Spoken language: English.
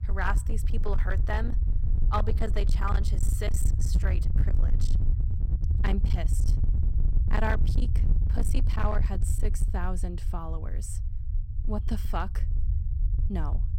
Harass these people, hurt them? all because they challenge his cis straight privilege i'm pissed. at our peak pussy power had six thousand followers what the fuck no